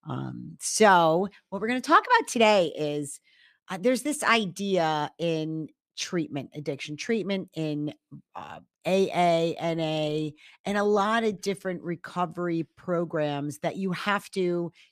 Um, so, what we're going to talk about today is uh, there's this idea in, Treatment, addiction treatment in uh, AA, NA, and a lot of different recovery programs that you have to